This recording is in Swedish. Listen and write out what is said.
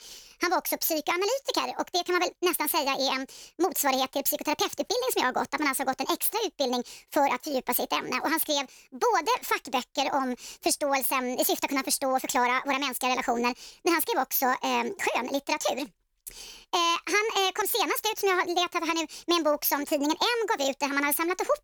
Han var också psykoanalytiker och det kan man väl nästan säga är en motsvarighet till psykoterapeututbildning som jag har gått, att man alltså har gått en extra utbildning för att fördjupa sig i ett ämne. Och han skrev både fackböcker om förståelsen, i syfte att kunna förstå och förklara våra mänskliga relationer, men han skrev också eh, skönlitteratur. Han kom senast ut, som jag har letat här nu, med en bok som tidningen M gav ut där man hade samlat ihop